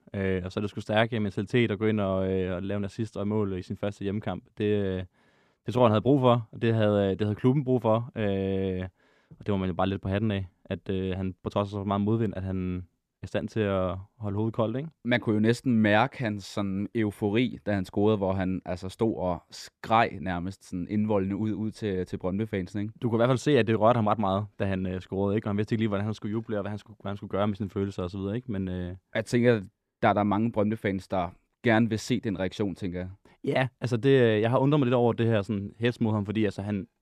Uh, og så er det sgu stærke mentalitet at gå ind og, uh, og lave en assist og mål i sin første hjemmekamp. Det tror jeg, han havde brug for, og det havde, det havde klubben brug for. Øh, og det var man jo bare lidt på hatten af, at øh, han på trods af så meget modvind, at han er i stand til at holde hovedet koldt. Ikke? Man kunne jo næsten mærke hans sådan eufori, da han scorede, hvor han altså stod og skreg nærmest sådan indvoldende ud, ud til, til fans. Ikke? Du kunne i hvert fald se, at det rørte ham ret meget, da han øh, scorede, ikke? og han vidste ikke lige, hvordan han skulle juble, hvad han skulle, hvad han skulle gøre med sine følelser osv. men øh... Jeg tænker, at der er der mange Brøndby fans, der gerne vil se den reaktion, tænker jeg. Ja, yeah, altså det, jeg har undret mig lidt over det her sådan, mod ham, fordi altså, han,